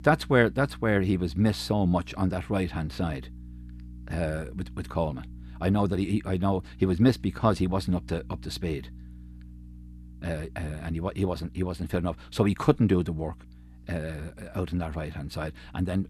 That's where that's where he was missed so much on that right hand side uh, with with Coleman. I know that he. I know he was missed because he wasn't up to up to speed. Uh, uh, and he, he wasn't he wasn't fair enough, so he couldn't do the work uh, out on that right hand side. And then